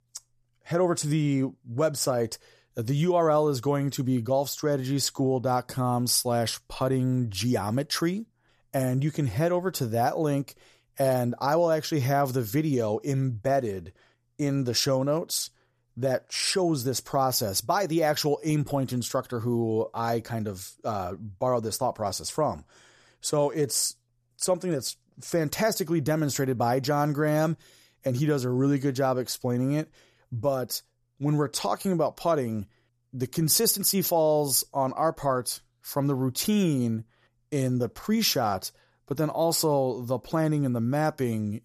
head over to the website, the URL is going to be golfstrategyschool dot com slash putting geometry and you can head over to that link and i will actually have the video embedded in the show notes that shows this process by the actual aimpoint instructor who i kind of uh, borrowed this thought process from so it's something that's fantastically demonstrated by john graham and he does a really good job explaining it but when we're talking about putting the consistency falls on our part from the routine in the pre-shot but then also the planning and the mapping